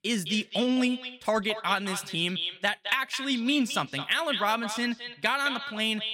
is the only. Target on this team that actually means something. Allen Robinson got on the plane,